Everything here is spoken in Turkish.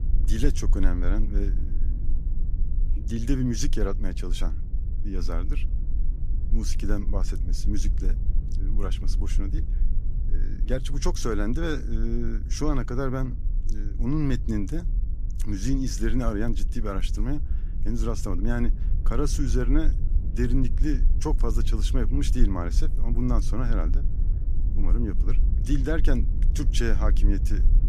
Dile çok önem veren ve dilde bir müzik yaratmaya çalışan bir yazardır musikiden bahsetmesi, müzikle uğraşması boşuna değil. Gerçi bu çok söylendi ve şu ana kadar ben onun metninde müziğin izlerini arayan ciddi bir araştırmaya henüz rastlamadım. Yani Karasu üzerine derinlikli çok fazla çalışma yapılmış değil maalesef ama bundan sonra herhalde umarım yapılır. Dil derken Türkçe hakimiyeti